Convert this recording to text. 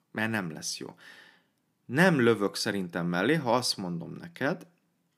mert nem lesz jó. Nem lövök szerintem mellé, ha azt mondom neked,